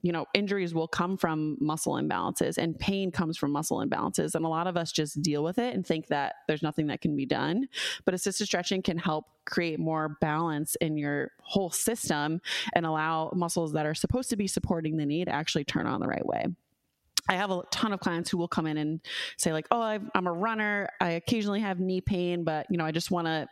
you know injuries will come from muscle imbalances and pain comes from muscle imbalances and a lot of us just deal with it and think that there's nothing that can be done but assisted stretching can help create more balance in your whole system and allow muscles that are supposed to be supporting the knee to actually turn on the right way i have a ton of clients who will come in and say like oh I've, i'm a runner i occasionally have knee pain but you know i just want to